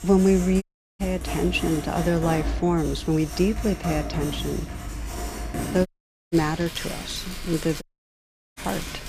when we really pay attention to other life forms, when we deeply pay attention, those matter to us, that they're heart,